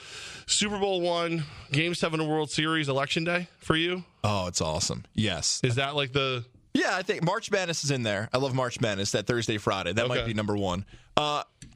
Super Bowl one. Game seven of World Series election day for you? Oh, it's awesome. Yes. Is that like the. Yeah, I think March Madness is in there. I love March Madness, that Thursday, Friday. That okay. might be number one. uh